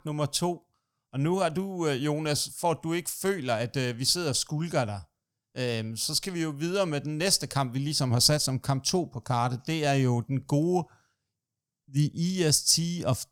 nummer to Og nu har du øh, Jonas For at du ikke føler at øh, vi sidder og skulker dig så skal vi jo videre med den næste kamp vi ligesom har sat som kamp 2 på kartet det er jo den gode The EST of